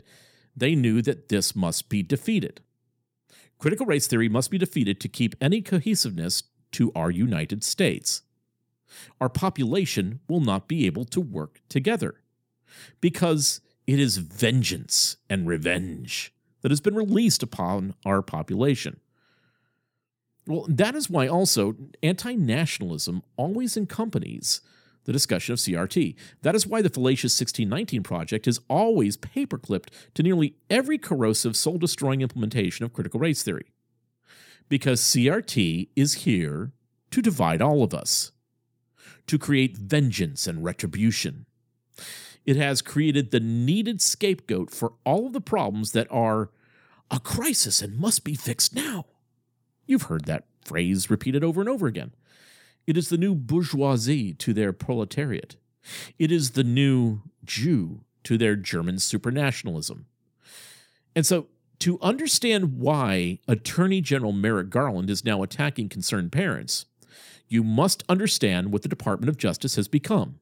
they knew that this must be defeated. Critical race theory must be defeated to keep any cohesiveness to our United States. Our population will not be able to work together because it is vengeance and revenge that has been released upon our population. Well, that is why also anti nationalism always accompanies the Discussion of CRT. That is why the fallacious 1619 project is always paperclipped to nearly every corrosive, soul destroying implementation of critical race theory. Because CRT is here to divide all of us, to create vengeance and retribution. It has created the needed scapegoat for all of the problems that are a crisis and must be fixed now. You've heard that phrase repeated over and over again. It is the new bourgeoisie to their proletariat. It is the new Jew to their German supranationalism. And so, to understand why Attorney General Merrick Garland is now attacking concerned parents, you must understand what the Department of Justice has become.